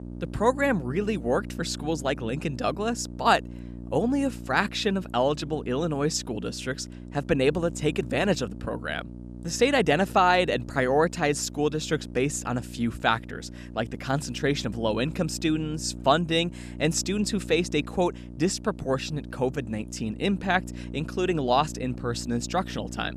The program really worked for schools like Lincoln Douglas, but only a fraction of eligible Illinois school districts have been able to take advantage of the program. The state identified and prioritized school districts based on a few factors, like the concentration of low income students, funding, and students who faced a quote disproportionate COVID 19 impact, including lost in person instructional